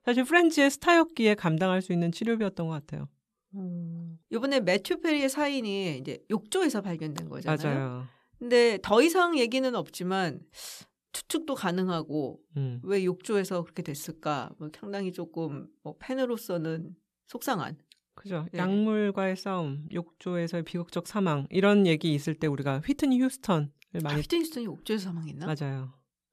사실, 프렌즈의 스타였기에 감당할 수 있는 치료비였던 것 같아요. 요번에 음. 매튜 페리의 사인이 이제 욕조에서 발견된 거잖아요. 맞아요. 근데 더 이상 얘기는 없지만 추측도 가능하고 음. 왜 욕조에서 그렇게 됐을까 뭐 상당히 조금 뭐 팬으로서는 속상한. 그죠. 네. 약물과의 싸움, 욕조에서의 비극적 사망 이런 얘기 있을 때 우리가 휘트니 휴스턴을 많이. 아, 휘트니 휴스턴이 욕조에서 사망했나? 맞아요.